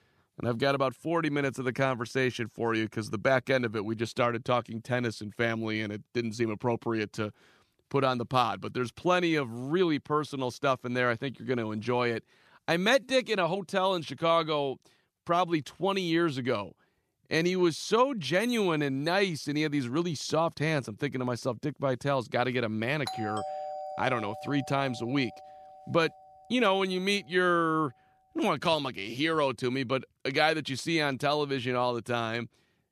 And I've got about 40 minutes of the conversation for you because the back end of it, we just started talking tennis and family, and it didn't seem appropriate to put on the pod. But there's plenty of really personal stuff in there. I think you're going to enjoy it. I met Dick in a hotel in Chicago. Probably 20 years ago. And he was so genuine and nice. And he had these really soft hands. I'm thinking to myself, Dick Vitale's got to get a manicure, I don't know, three times a week. But, you know, when you meet your, I don't want to call him like a hero to me, but a guy that you see on television all the time,